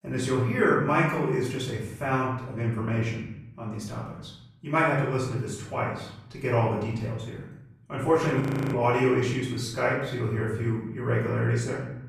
and as you'll hear michael is just a fount of information on these topics you might have to listen to this twice to get all the details here unfortunately we audio issues with skype so you'll hear a few irregularities there